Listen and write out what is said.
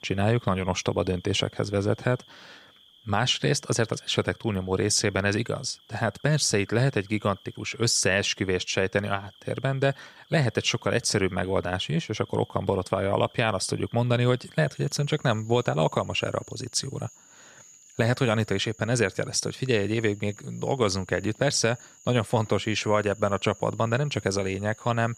csináljuk, nagyon ostoba döntésekhez vezethet. Másrészt azért az esetek túlnyomó részében ez igaz. Tehát persze itt lehet egy gigantikus összeesküvést sejteni a háttérben, de lehet egy sokkal egyszerűbb megoldás is, és akkor okan borotvája alapján azt tudjuk mondani, hogy lehet, hogy egyszerűen csak nem voltál alkalmas erre a pozícióra. Lehet, hogy Anita is éppen ezért jelezte, hogy figyelj, egy évig még dolgozzunk együtt. Persze, nagyon fontos is vagy ebben a csapatban, de nem csak ez a lényeg, hanem